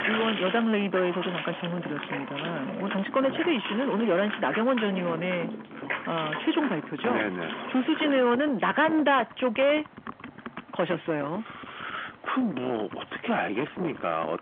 의원 여당 레이더에서도 잠깐 질문 드렸습니다만 뭐 정치권의 최대 이슈는 오늘 1 1시 나경원 전 의원의 최종 발표죠 네네. 조수진 의원은 나간다 쪽에 거셨어요. 그, 뭐, 어떻게 알겠습니까?